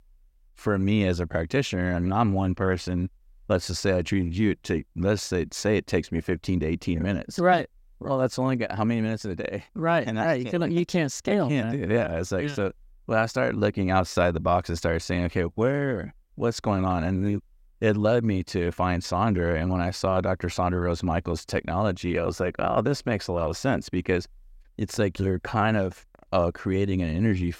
For me as a practitioner, I and mean, I'm one person, let's just say I treat you, to, let's say, say it takes me 15 to 18 minutes. Right. Well, that's only got how many minutes in a day? Right. And right. I you, can't, like you can't scale. Can't do that. It. Yeah. It's like, yeah. so, well, I started looking outside the box and started saying, okay, where, what's going on? And we, it led me to find Sondra. And when I saw Dr. Sondra Rose Michael's technology, I was like, oh, this makes a lot of sense because it's like you're kind of uh, creating an energy